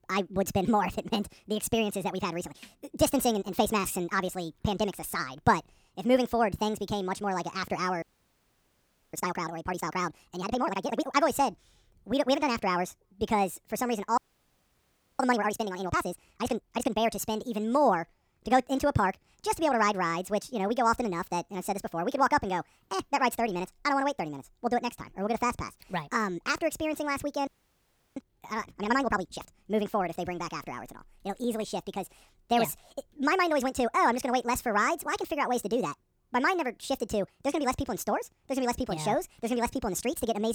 I would spend more if it meant the experiences that we've had recently. Distancing and, and face masks and obviously pandemics aside. But if moving forward, things became much more like an after-hour style crowd or a party-style crowd and you had to pay more, like I get it. Like we, I've always said, we don't, we haven't done after-hours because for some reason all the money we're already spending on annual passes I just couldn't I just couldn't bear to spend even more to go into a park just to be able to ride rides which you know we go often enough that and I've said this before we could walk up and go eh that ride's 30 minutes I don't want to wait 30 minutes we'll do it next time or we'll get a fast pass right um after experiencing last weekend I don't know, I mean my mind will probably shift moving forward if they bring back after hours at all it'll easily shift because there yeah. was, it, my mind always went to oh I'm just going to wait less for rides. Well, I can figure out ways to do that. My mind never shifted to there's going to be less people in stores. There's going to be less people yeah. in shows. There's going to be less people in the streets to get